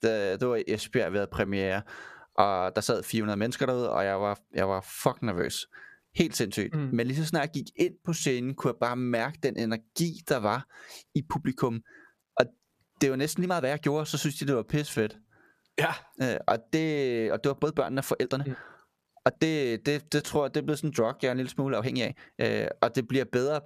da, det, det var i Esbjerg ved premiere, og der sad 400 mennesker derude, og jeg var, jeg var fucking nervøs. Helt sindssygt. Mm. Men lige så snart jeg gik ind på scenen, kunne jeg bare mærke den energi, der var i publikum. Og det var næsten lige meget, hvad jeg gjorde, så synes de, det var pissefedt. Ja. Yeah. Og, det, og det var både børnene og forældrene. Yeah. Og det, det, det tror jeg, det er blevet sådan en drug, jeg er en lille smule afhængig af. Æ, og det bliver bedre og